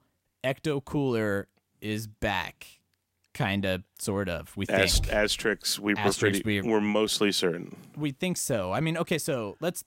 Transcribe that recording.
ecto cooler. Is back, kind of, sort of. We as, think, as tricks, we were, we, we're mostly certain we think so. I mean, okay, so let's